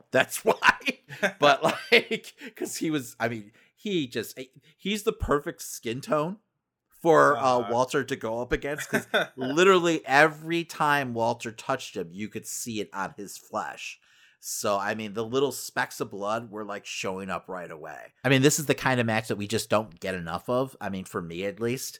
that's why. but like, because he was—I mean, he just—he's the perfect skin tone for uh-huh. uh, Walter to go up against. Because literally every time Walter touched him, you could see it on his flesh so i mean the little specks of blood were like showing up right away i mean this is the kind of match that we just don't get enough of i mean for me at least